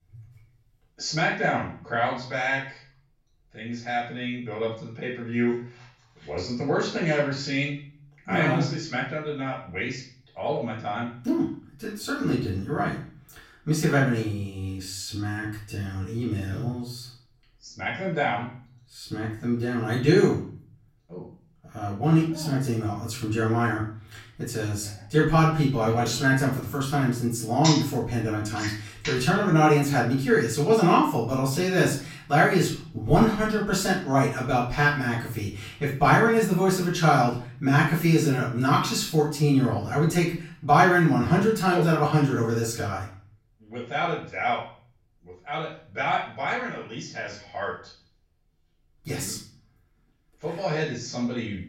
SmackDown, crowds back. Things happening, build up to the pay per view, wasn't the worst thing I ever seen. No. I honestly, SmackDown did not waste all of my time. No, it did, certainly didn't. You're right. Let me see if I have any SmackDown emails. Smack them down. Smack them down. I do. Oh. Uh, one e- SmackDown email. It's from Jeremiah. It says, "Dear Pod people, I watched did. SmackDown for the first time since long before pandemic times. The return of an audience had me curious. It wasn't awful, but I'll say this: Larry is one hundred percent right about Pat McAfee. If Byron is the voice of a child, McAfee is an obnoxious fourteen-year-old. I would take Byron one hundred times oh. out of hundred over this guy, without a doubt. Without a By- Byron, at least has heart. Yes, mm- Football Head is somebody who."